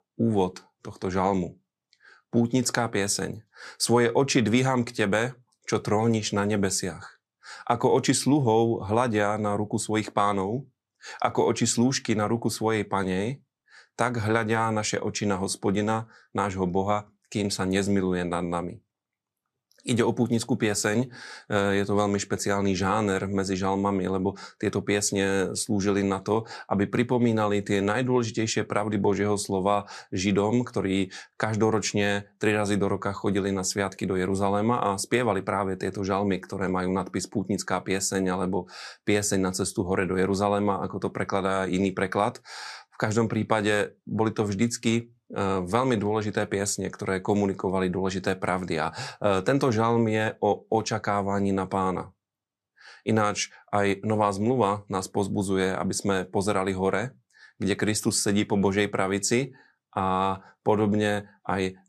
úvod tohto žalmu. Pútnická pieseň. Svoje oči dvíham k tebe, čo tróniš na nebesiach. Ako oči sluhov hľadia na ruku svojich pánov, ako oči slúžky na ruku svojej panej, tak hľadia naše oči na hospodina, nášho Boha, kým sa nezmiluje nad nami. Ide o pútnickú pieseň, je to veľmi špeciálny žáner medzi žalmami, lebo tieto piesne slúžili na to, aby pripomínali tie najdôležitejšie pravdy Božieho slova Židom, ktorí každoročne tri razy do roka chodili na sviatky do Jeruzaléma a spievali práve tieto žalmy, ktoré majú nadpis Pútnická pieseň alebo Pieseň na cestu hore do Jeruzaléma, ako to prekladá iný preklad. V každom prípade boli to vždycky veľmi dôležité piesne, ktoré komunikovali dôležité pravdy. A tento žalm je o očakávaní na pána. Ináč aj nová zmluva nás pozbuzuje, aby sme pozerali hore, kde Kristus sedí po Božej pravici a podobne aj